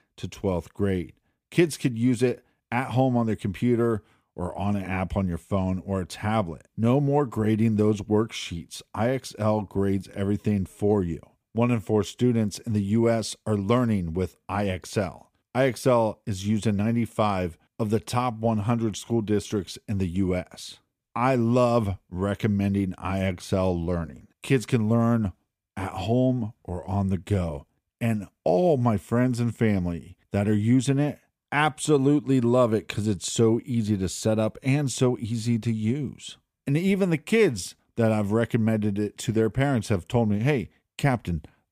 to 12th grade. Kids could use it at home on their computer or on an app on your phone or a tablet. No more grading those worksheets. IXL grades everything for you. One in four students in the US are learning with IXL. IXL is used in 95 of the top 100 school districts in the US. I love recommending IXL learning. Kids can learn at home or on the go. And all my friends and family that are using it absolutely love it because it's so easy to set up and so easy to use. And even the kids that I've recommended it to their parents have told me, hey, Captain,